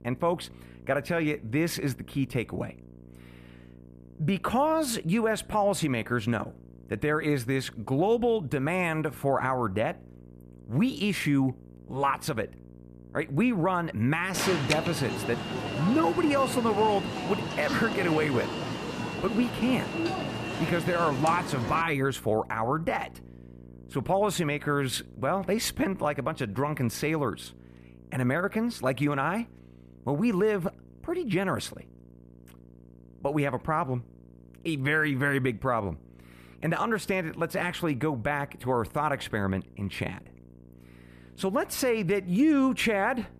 And, folks, got to tell you, this is the key takeaway. Because US policymakers know that there is this global demand for our debt, we issue lots of it, right? We run massive deficits that nobody else in the world would ever get away with. But we can, because there are lots of buyers for our debt. So, policymakers, well, they spend like a bunch of drunken sailors. And Americans, like you and I, well, we live pretty generously. But we have a problem, a very, very big problem. And to understand it, let's actually go back to our thought experiment in Chad. So, let's say that you, Chad,